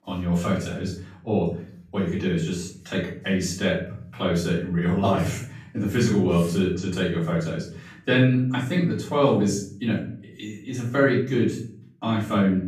on your photos or what you could do is just take a step closer in real life in the physical world to to take your photos then i think the 12 is you know is a very good iphone